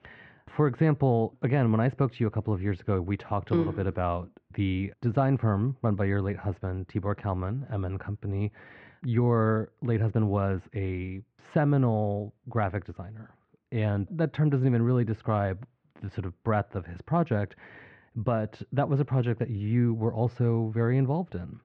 for example, again when I spoke to you a couple of years ago we talked a mm-hmm. little bit about the design firm run by your late husband Tibor Kalman MN company. Your late husband was a seminal graphic designer and that term doesn't even really describe the sort of breadth of his project but that was a project that you were also very involved in